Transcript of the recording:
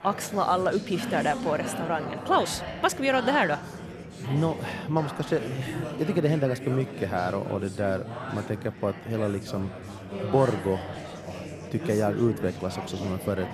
axla alla uppgifter där på restaurangen. Klaus, vad ska vi göra åt det här då? No, man måste, jag tycker det händer ganska mycket här. Och det där, man tänker på att hela liksom Borgå, tycker jag, utvecklas också som en